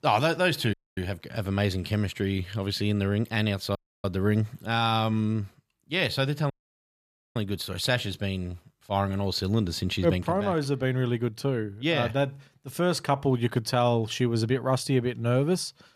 oh th- those two have have amazing chemistry obviously in the ring and outside the ring um yeah, so they're telling a good story. Sasha's been firing on all cylinders since she's Her been back. The promos comeback. have been really good too. Yeah, uh, that the first couple, you could tell she was a bit rusty, a bit nervous,